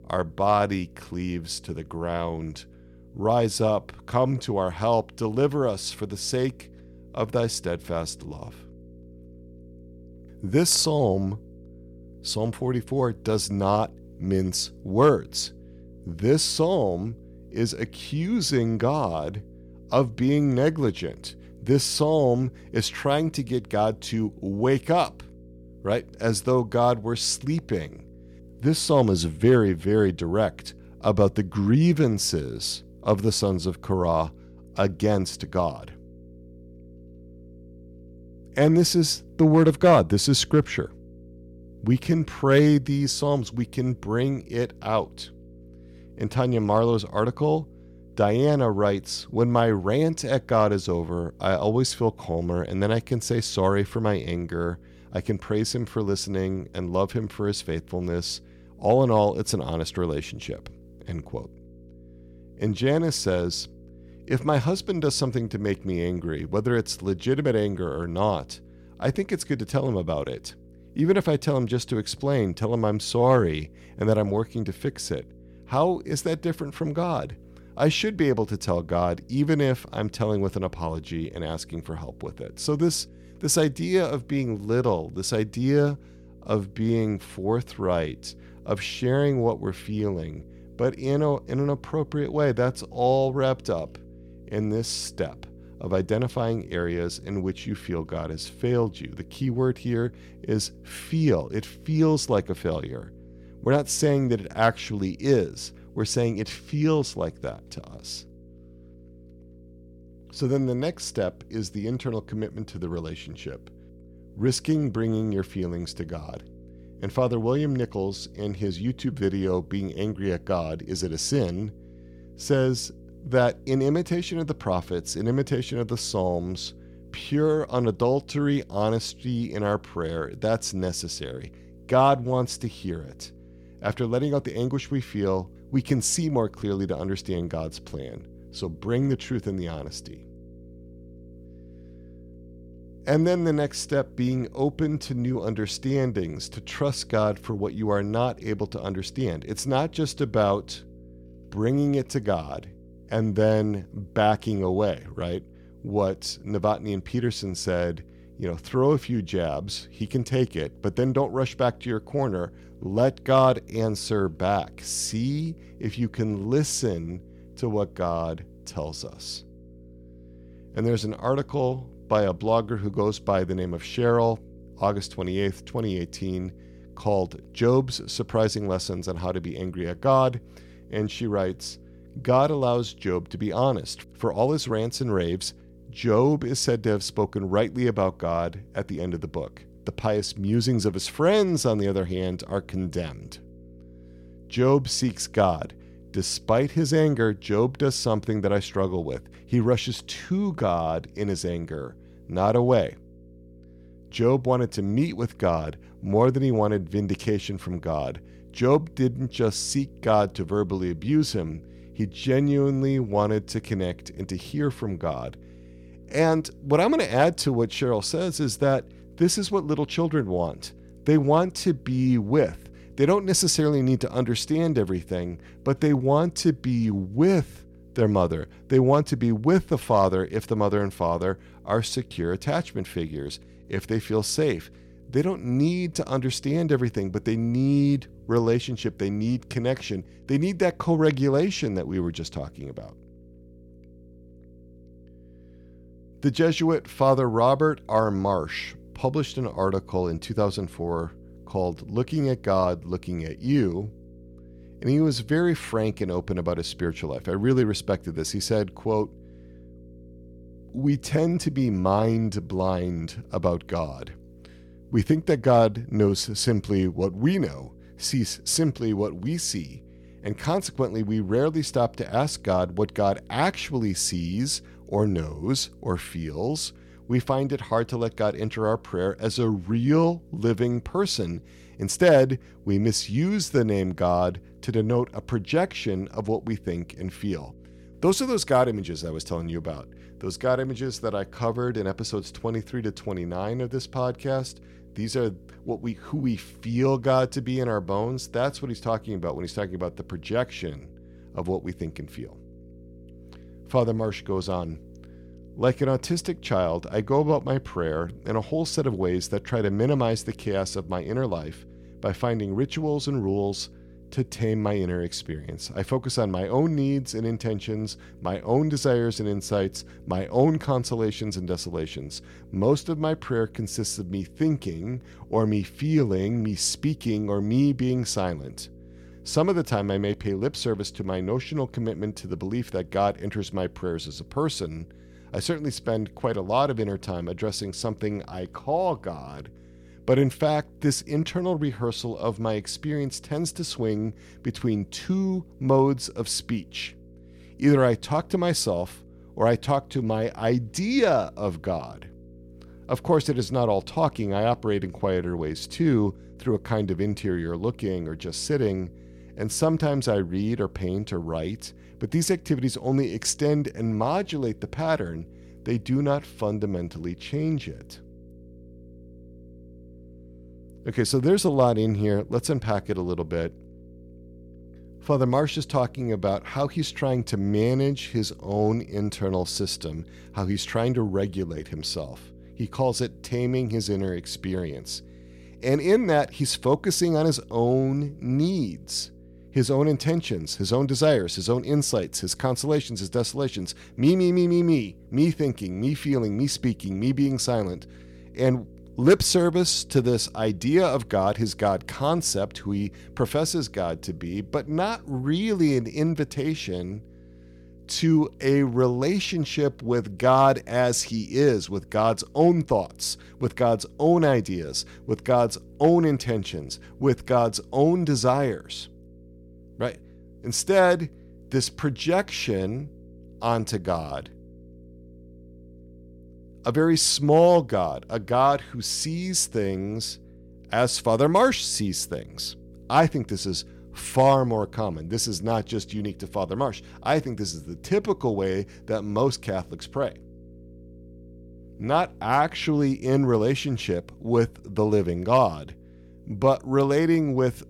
Our body cleaves to the ground. Rise up, come to our help, deliver us for the sake of thy steadfast love. This psalm, Psalm 44, does not mince words. This psalm is accusing God of being negligent. This psalm is trying to get God to wake up, right? As though God were sleeping. This psalm is very, very direct about the grievances of the sons of Korah against God. And this is the word of God. This is scripture. We can pray these psalms, we can bring it out. In Tanya Marlowe's article, Diana writes When my rant at God is over, I always feel calmer, and then I can say sorry for my anger. I can praise him for listening and love him for his faithfulness. All in all, it's an honest relationship. End quote. And Janice says, if my husband does something to make me angry, whether it's legitimate anger or not, I think it's good to tell him about it. Even if I tell him just to explain, tell him I'm sorry and that I'm working to fix it. How is that different from God? I should be able to tell God even if I'm telling with an apology and asking for help with it. So this this idea of being little, this idea of of being forthright, of sharing what we're feeling, but in, a, in an appropriate way. That's all wrapped up in this step of identifying areas in which you feel God has failed you. The key word here is feel. It feels like a failure. We're not saying that it actually is, we're saying it feels like that to us. So then the next step is the internal commitment to the relationship. Risking bringing your feelings to God. And Father William Nichols, in his YouTube video, Being Angry at God, Is It a Sin?, says that in imitation of the prophets, in imitation of the Psalms, pure unadultery honesty in our prayer, that's necessary. God wants to hear it. After letting out the anguish we feel, we can see more clearly to understand God's plan. So bring the truth and the honesty. And then the next step being open to new understandings, to trust God for what you are not able to understand. It's not just about bringing it to God and then backing away, right? What Novotny and Peterson said, you know, throw a few jabs, he can take it, but then don't rush back to your corner. Let God answer back. See if you can listen to what God tells us. And there's an article by a blogger who goes by the name of Cheryl, August 28th, 2018, called Job's surprising lessons on how to be angry at God, and she writes, God allows Job to be honest. For all his rants and raves, Job is said to have spoken rightly about God at the end of the book. The pious musings of his friends, on the other hand, are condemned. Job seeks God. Despite his anger, Job does something that I struggle with. He rushes to God in his anger not away. Job wanted to meet with God more than he wanted vindication from God. Job didn't just seek God to verbally abuse him. He genuinely wanted to connect and to hear from God. And what I'm going to add to what Cheryl says is that this is what little children want. They want to be with. They don't necessarily need to understand everything, but they want to be with their mother. They want to be with the father if the mother and father are secure attachment figures, if they feel safe. They don't need to understand everything, but they need relationship. They need connection. They need that co regulation that we were just talking about. The Jesuit Father Robert R. Marsh published an article in 2004 called Looking at God, Looking at You and he was very frank and open about his spiritual life. i really respected this. he said, quote, we tend to be mind blind about god. we think that god knows simply what we know, sees simply what we see, and consequently we rarely stop to ask god what god actually sees or knows or feels. we find it hard to let god enter our prayer as a real, living person. instead, we misuse the name god to denote a projection of what we think and feel those are those god images i was telling you about those god images that i covered in episodes 23 to 29 of this podcast these are what we who we feel god to be in our bones that's what he's talking about when he's talking about the projection of what we think and feel. father marsh goes on like an autistic child i go about my prayer in a whole set of ways that try to minimize the chaos of my inner life by finding rituals and rules. To tame my inner experience, I focus on my own needs and intentions, my own desires and insights, my own consolations and desolations. Most of my prayer consists of me thinking, or me feeling, me speaking, or me being silent. Some of the time I may pay lip service to my notional commitment to the belief that God enters my prayers as a person. I certainly spend quite a lot of inner time addressing something I call God. But in fact, this internal rehearsal of my experience tends to swing between two modes of speech. Either I talk to myself, or I talk to my idea of God. Of course, it is not all talking. I operate in quieter ways too, through a kind of interior looking or just sitting. And sometimes I read or paint or write, but these activities only extend and modulate the pattern, they do not fundamentally change it. Okay, so there's a lot in here. Let's unpack it a little bit. Father Marsh is talking about how he's trying to manage his own internal system, how he's trying to regulate himself. He calls it taming his inner experience. And in that, he's focusing on his own needs, his own intentions, his own desires, his own insights, his consolations, his desolations, me, me, me, me, me. Me thinking, me feeling, me speaking, me being silent. And lip service to this idea of god his god concept who he professes god to be but not really an invitation to a relationship with god as he is with god's own thoughts with god's own ideas with god's own intentions with god's own desires right instead this projection onto god. A very small God, a God who sees things as Father Marsh sees things. I think this is far more common. This is not just unique to Father Marsh. I think this is the typical way that most Catholics pray. Not actually in relationship with the living God, but relating with